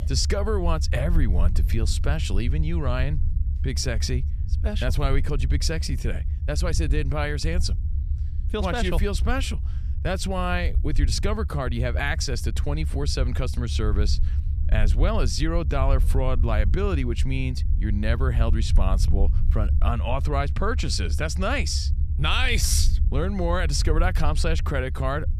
know. discover wants everyone to feel special even you Ryan Big Sexy. Special. That's why we called you Big Sexy today. That's why I said the Empire is handsome. Feel Watch special. why you feel special. That's why with your Discover card, you have access to 24-7 customer service as well as zero-dollar fraud liability, which means you're never held responsible for unauthorized purchases. That's nice. Nice. Learn more at discover.com slash credit card